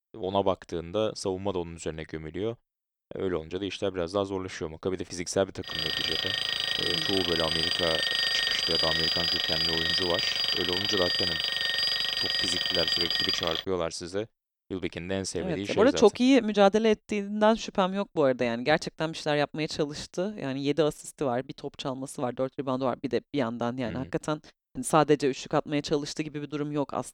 ona baktığında savunma da onun üzerine gömülüyor. Öyle olunca da işler biraz daha zorlaşıyor. Makabe de fiziksel bir takım neticede. Hı. Çoğu böyle Amerika çıkışlı ya da Amerikan kökenli oyuncu var. Öyle olunca da hakikaten çok fizikliler sürekli bir çarpıyorlar size. En evet şey bu arada zaten. çok iyi mücadele ettiğinden şüphem yok bu arada yani gerçekten bir şeyler yapmaya çalıştı. Yani 7 asisti var, bir top çalması var, 4 ribando var. Bir de bir yandan yani hmm. hakikaten sadece üçlük atmaya çalıştığı gibi bir durum yok